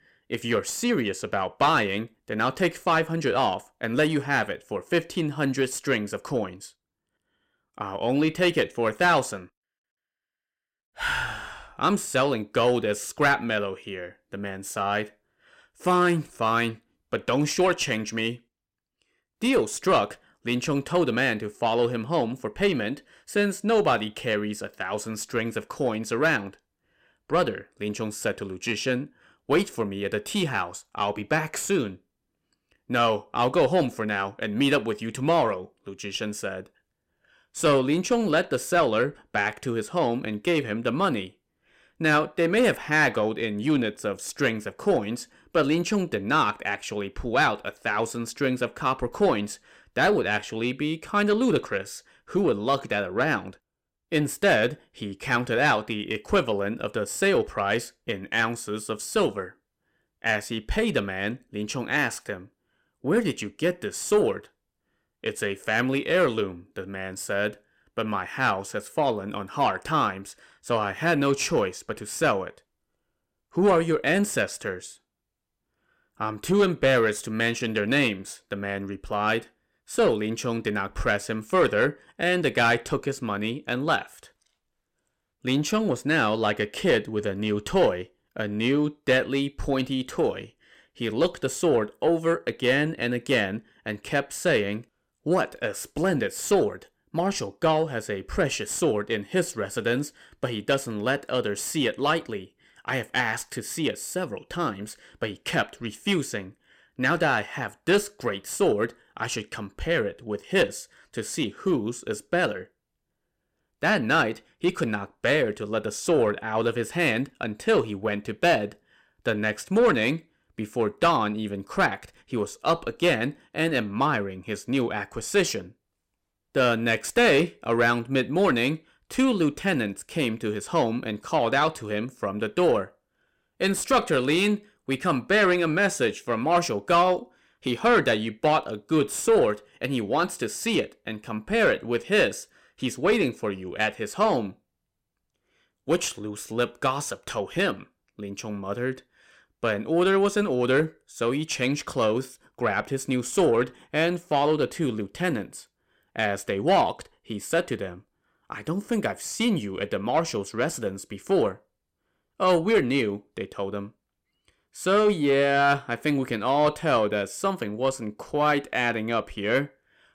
If you're serious about buying, then I'll take five hundred off and let you have it for fifteen hundred strings of coins. I'll only take it for a thousand. I'm selling gold as scrap metal here, the man sighed. Fine, fine, but don't shortchange me. Deal struck. Lin Chong told the man to follow him home for payment, since nobody carries a thousand strings of coins around. Brother, Lin Chong said to Lu Zhishen, "Wait for me at the tea house. I'll be back soon." No, I'll go home for now and meet up with you tomorrow, Lu Zhishen said. So Lin Chong led the seller back to his home and gave him the money. Now they may have haggled in units of strings of coins. But Lin Chong did not actually pull out a thousand strings of copper coins. That would actually be kind of ludicrous. Who would lug that around? Instead, he counted out the equivalent of the sale price in ounces of silver. As he paid the man, Lin Chong asked him, "Where did you get this sword? It's a family heirloom." The man said, "But my house has fallen on hard times, so I had no choice but to sell it." Who are your ancestors? I’m too embarrassed to mention their names, the man replied. So Lin Chong did not press him further, and the guy took his money and left. Lin Chong was now like a kid with a new toy, a new deadly pointy toy. He looked the sword over again and again and kept saying, "What a splendid sword! Marshal Gao has a precious sword in his residence, but he doesn’t let others see it lightly. I have asked to see it several times, but he kept refusing. Now that I have this great sword, I should compare it with his to see whose is better. That night he could not bear to let the sword out of his hand until he went to bed. The next morning, before dawn even cracked, he was up again and admiring his new acquisition. The next day, around mid morning. Two lieutenants came to his home and called out to him from the door. Instructor Lin, we come bearing a message from Marshal Gao. He heard that you bought a good sword and he wants to see it and compare it with his. He's waiting for you at his home. Which loose-lipped gossip told him? Lin Chong muttered. But an order was an order, so he changed clothes, grabbed his new sword, and followed the two lieutenants. As they walked, he said to them. I don't think I've seen you at the marshal's residence before. Oh, we're new, they told him. So, yeah, I think we can all tell that something wasn't quite adding up here,